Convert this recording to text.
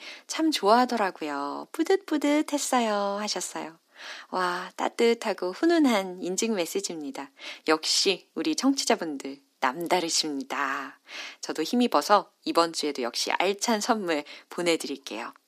참 좋아하더라고요. 뿌듯뿌듯 했어요 하셨어요. 와 따뜻하고 훈훈한 인증 메시지입니다. 역시 우리 청취자분들 남다르십니다. 저도 힘입어서 이번 주에도 역시 알찬 선물 보내드릴게요.